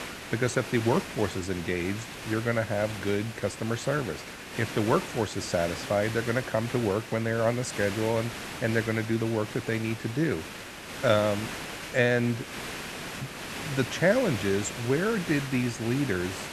because if the workforce is engaged you're going to have good customer service if the workforce is satisfied they're going to come to work when they're on the schedule and and they're going to do the work that they need to do um, and the challenge is where did these leaders